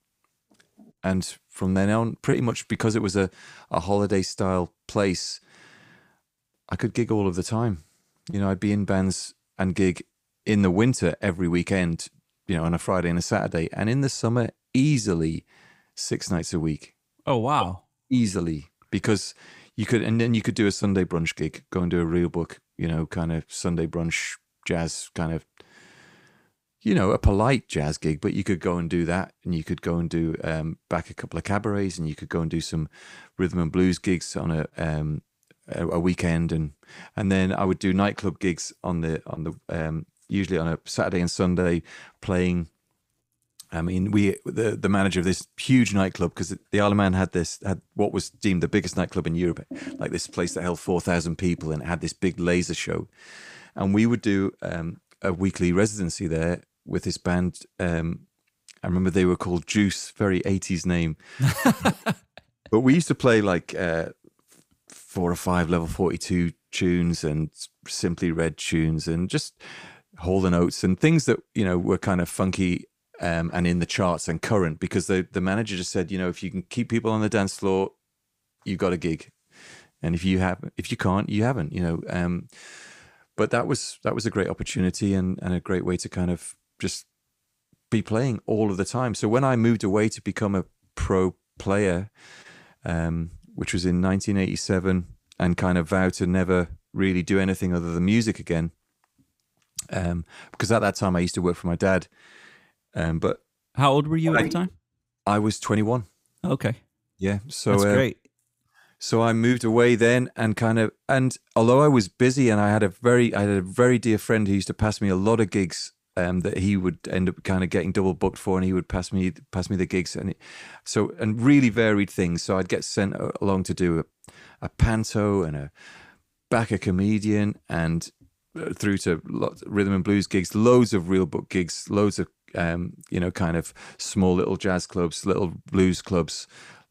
and from then on, pretty much because it was a, a holiday style place, I could gig all of the time. You know, I'd be in bands and gig in the winter every weekend, you know, on a Friday and a Saturday. And in the summer, easily six nights a week. Oh, wow. Oh, easily. Because you could, and then you could do a Sunday brunch gig, go and do a real book, you know, kind of Sunday brunch jazz kind of you know a polite jazz gig but you could go and do that and you could go and do um back a couple of cabarets and you could go and do some rhythm and blues gigs on a um a, a weekend and and then i would do nightclub gigs on the on the um usually on a saturday and sunday playing i mean we the the manager of this huge nightclub because the Isleman had this had what was deemed the biggest nightclub in europe like this place that held 4000 people and it had this big laser show and we would do um, a weekly residency there with this band um i remember they were called juice very 80s name but we used to play like uh four or five level 42 tunes and simply red tunes and just hold the notes and things that you know were kind of funky um and in the charts and current because the the manager just said you know if you can keep people on the dance floor you've got a gig and if you have if you can't you haven't you know um but that was that was a great opportunity and, and a great way to kind of just be playing all of the time. So when I moved away to become a pro player, um, which was in 1987, and kind of vowed to never really do anything other than music again, um, because at that time I used to work for my dad. Um, but how old were you like, at the time? I was 21. Okay. Yeah. So That's uh, great. So I moved away then, and kind of, and although I was busy, and I had a very, I had a very dear friend who used to pass me a lot of gigs. Um, that he would end up kind of getting double booked for, and he would pass me pass me the gigs, and it, so and really varied things. So I'd get sent along to do a, a panto and a back a comedian, and through to lots, rhythm and blues gigs, loads of real book gigs, loads of um, you know kind of small little jazz clubs, little blues clubs,